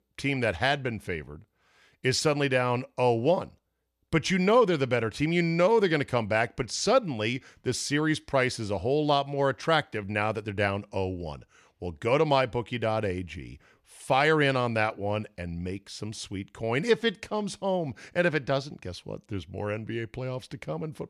team that had been favored is suddenly down 0-1, but you know they're the better team. You know they're going to come back, but suddenly the series price is a whole lot more attractive now that they're down 0-1. Well, go to mybookie.ag fire in on that one and make some sweet coin if it comes home and if it doesn't guess what there's more nba playoffs to come and